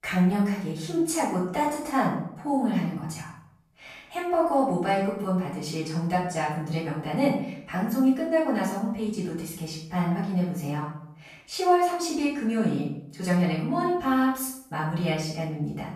강력하게 힘차고 따뜻한 포옹을 하는 거죠. 햄버거 모바일 쿠폰 받으실 정답자 분들의 명단은 방송이 끝나고 나서 홈페이지 노트스 게시판 확인해 보세요. 10월 30일 금요일 조정현의 Good Morning Pops 마무리할 시간입니다.